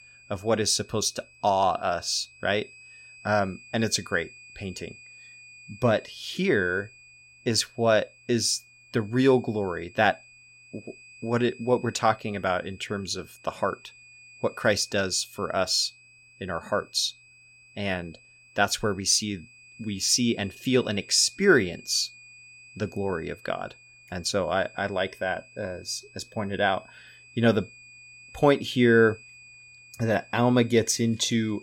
of what is supposed to awe us, right? Um and it's a great painting. But here is what is the real glory that what it what we're talking about in terms of the heart, what Christ does for us in our hearts. And that's where we see we see and feel and experience the glory of God. And so I, I like that as as pointed out. You know, the point here that Alma gets into